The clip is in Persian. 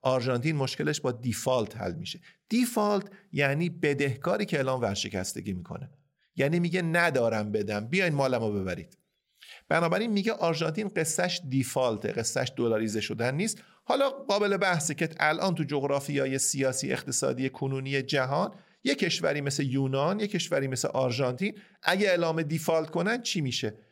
آرژانتین مشکلش با دیفالت حل میشه دیفالت یعنی بدهکاری که الان ورشکستگی میکنه یعنی میگه ندارم بدم بیاین مالم رو ببرید بنابراین میگه آرژانتین قصهش دیفالت قصهش دلاریزه شدن نیست حالا قابل بحثه که الان تو جغرافی های سیاسی اقتصادی کنونی جهان یه کشوری مثل یونان یه کشوری مثل آرژانتین اگه اعلام دیفالت کنن چی میشه